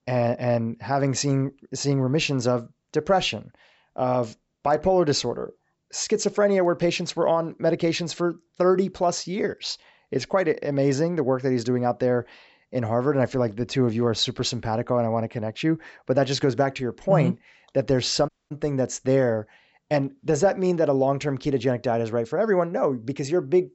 and, and having seen seeing remissions of depression, of bipolar disorder, schizophrenia, where patients were on medications for 30 plus years. It's quite amazing the work that he's doing out there in Harvard, and I feel like the two of you are super simpatico, and I want to connect you. But that just goes back to your point mm-hmm. that there's something that's there, and does that mean that a long-term ketogenic diet is right for everyone? No, because your big